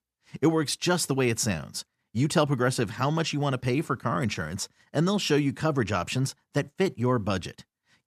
It works just the way it sounds. You tell Progressive how much you want to pay for car insurance and they'll show you coverage options that fit your budget.